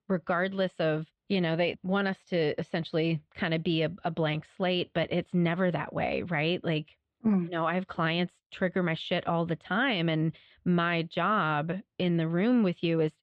regardless of you know they want us to essentially kind of be a, a blank slate but it's never that way right like you no, know, I have clients trigger my shit all the time and my job in the room with you is